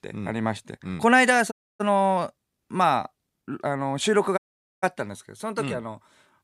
、うん、ありまして、うん、この間その、まあ、あの収録があったんですけどその時あの、うん